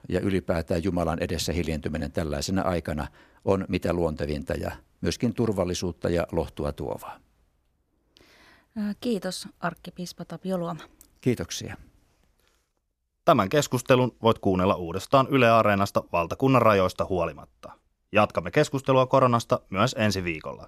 ja ylipäätään Jumalan edessä hiljentyminen tällaisena aikana on mitä luontevinta ja myöskin turvallisuutta ja lohtua tuovaa. Kiitos, arkkipiispa Tapio Luoma. Kiitoksia. Tämän keskustelun voit kuunnella uudestaan Yle Areenasta valtakunnan rajoista huolimatta. Jatkamme keskustelua koronasta myös ensi viikolla.